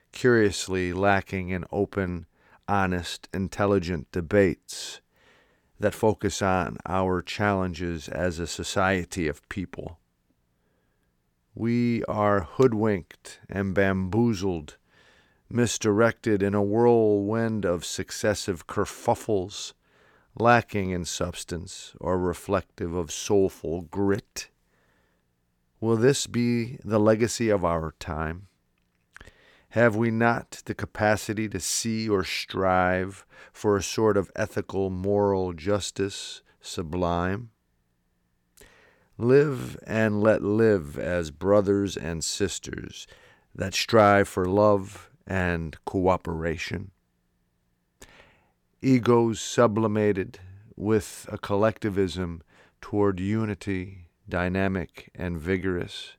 curiously lacking in open, honest, intelligent debates that focus on our challenges as a society of people. We are hoodwinked and bamboozled, misdirected in a whirlwind of successive kerfuffles, lacking in substance or reflective of soulful grit. Will this be the legacy of our time? Have we not the capacity to see or strive for a sort of ethical moral justice sublime? Live and let live as brothers and sisters that strive for love and cooperation. Egos sublimated with a collectivism toward unity, dynamic and vigorous,